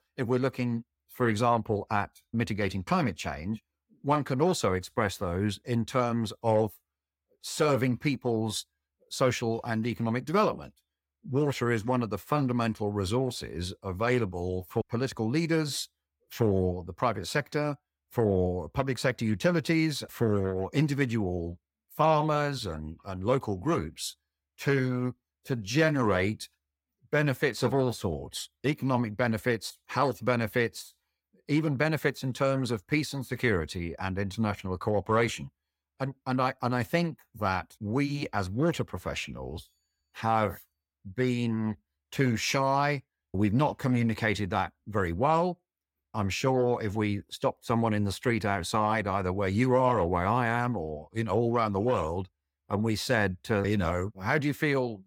if we're looking, for example, at mitigating climate change, one can also express those in terms of serving people's social and economic development. Water is one of the fundamental resources available for political leaders, for the private sector, for public sector utilities, for individual farmers and, and local groups to to generate benefits of all sorts economic benefits, health benefits, even benefits in terms of peace and security and international cooperation. And and I and I think that we as water professionals have been too shy we've not communicated that very well I'm sure if we stopped someone in the street outside either where you are or where I am or in you know, all around the world and we said to you know how do you feel